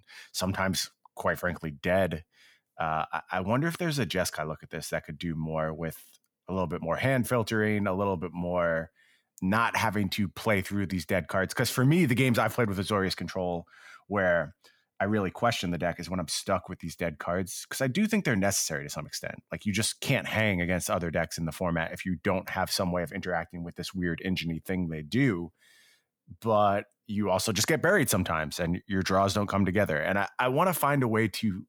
sometimes quite frankly dead. Uh, I, I wonder if there's a Jeskai look at this that could do more with. A little bit more hand filtering, a little bit more not having to play through these dead cards. Because for me, the games I've played with Azorius Control, where I really question the deck, is when I'm stuck with these dead cards. Because I do think they're necessary to some extent. Like you just can't hang against other decks in the format if you don't have some way of interacting with this weird enginey thing they do. But you also just get buried sometimes and your draws don't come together. And I, I want to find a way to.